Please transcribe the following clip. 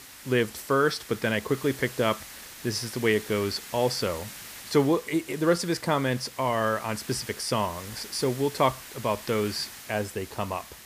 lived first, but then I quickly picked up. This is the way it goes. Also, so we'll, it, it, the rest of his comments are on specific songs. So we'll talk about those as they come up,